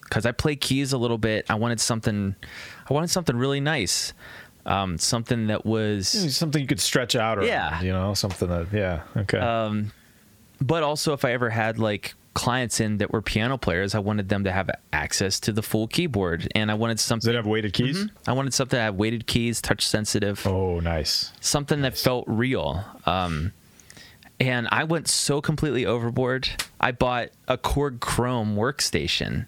cuz I play keys a little bit. I wanted something I wanted something really nice, um, something that was yeah, something you could stretch out, or yeah. you know, something that yeah, okay. Um, but also, if I ever had like clients in that were piano players, I wanted them to have access to the full keyboard, and I wanted something Does that have weighted keys. Mm-hmm. I wanted something that had weighted keys, touch sensitive. Oh, nice. Something nice. that felt real. Um, and I went so completely overboard. I bought a Korg Chrome workstation